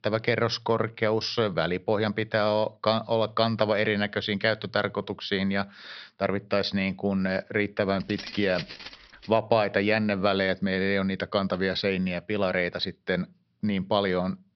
kerroskorkeus, välipohjan pitää olla kantava erinäköisiin käyttötarkoituksiin ja tarvittaisiin niin kuin riittävän pitkiä vapaita jännevälejä, että meillä ei ole niitä kantavia seiniä ja pilareita sitten niin paljon